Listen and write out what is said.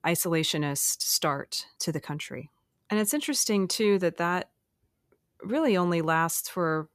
isolationist start to the country. And it's interesting too that that really only lasts for